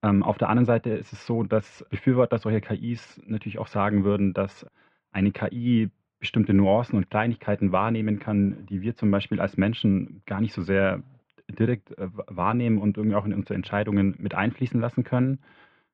Auf der anderen Seite ist es so, dass Befürworter solcher KIs natürlich auch sagen würden, dass eine KI bestimmte Nuancen und Kleinigkeiten wahrnehmen kann, die wir zum Beispiel als Menschen gar nicht so sehr direkt wahrnehmen und irgendwie auch in unsere Entscheidungen mit einfließen lassen können.